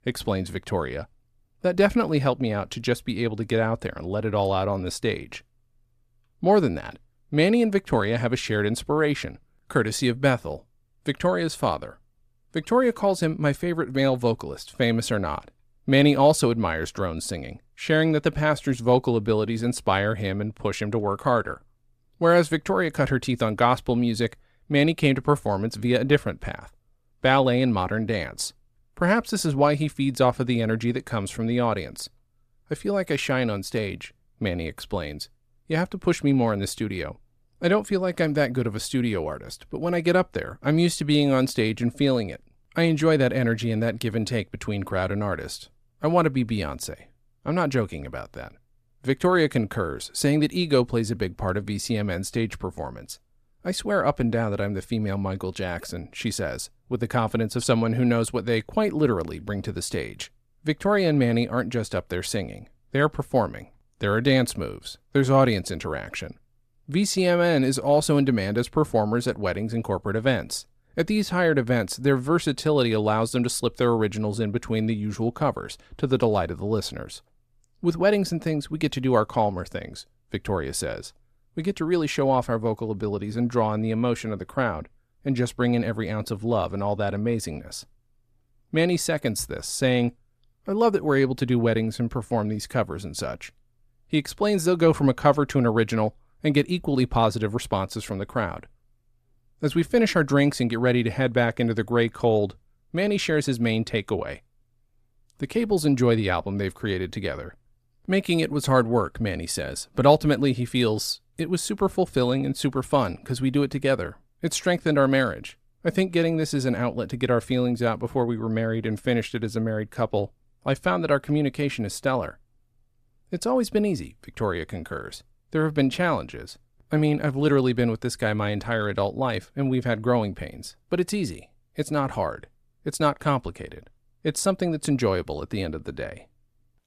explains Victoria. That definitely helped me out to just be able to get out there and let it all out on the stage. More than that, Manny and Victoria have a shared inspiration, courtesy of Bethel, Victoria's father. Victoria calls him my favorite male vocalist, famous or not. Manny also admires drone singing, sharing that the pastor's vocal abilities inspire him and push him to work harder. Whereas Victoria cut her teeth on gospel music, Manny came to performance via a different path ballet and modern dance. Perhaps this is why he feeds off of the energy that comes from the audience. I feel like I shine on stage, Manny explains. You have to push me more in the studio. I don't feel like I'm that good of a studio artist, but when I get up there, I'm used to being on stage and feeling it. I enjoy that energy and that give and take between crowd and artist. I want to be Beyonce. I'm not joking about that. Victoria concurs, saying that ego plays a big part of VCMN's stage performance. I swear up and down that I'm the female Michael Jackson, she says, with the confidence of someone who knows what they quite literally bring to the stage. Victoria and Manny aren't just up there singing. They are performing. There are dance moves. There's audience interaction. VCMN is also in demand as performers at weddings and corporate events. At these hired events, their versatility allows them to slip their originals in between the usual covers, to the delight of the listeners. With weddings and things, we get to do our calmer things, Victoria says. We get to really show off our vocal abilities and draw in the emotion of the crowd and just bring in every ounce of love and all that amazingness. Manny seconds this, saying, I love that we're able to do weddings and perform these covers and such. He explains they'll go from a cover to an original and get equally positive responses from the crowd. As we finish our drinks and get ready to head back into the gray cold, Manny shares his main takeaway. The cables enjoy the album they've created together making it was hard work manny says but ultimately he feels it was super fulfilling and super fun cause we do it together it strengthened our marriage i think getting this as an outlet to get our feelings out before we were married and finished it as a married couple i found that our communication is stellar. it's always been easy victoria concurs there have been challenges i mean i've literally been with this guy my entire adult life and we've had growing pains but it's easy it's not hard it's not complicated it's something that's enjoyable at the end of the day.